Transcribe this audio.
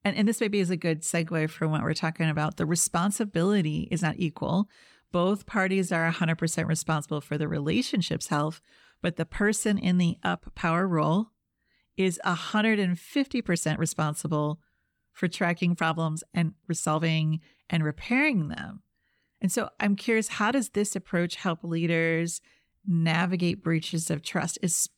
and and this maybe is a good segue from what we're talking about. The responsibility is not equal. Both parties are 100 percent responsible for the relationship's health, but the person in the up power role is 150 percent responsible for tracking problems and resolving and repairing them. And so, I'm curious, how does this approach help leaders? Navigate breaches of trust,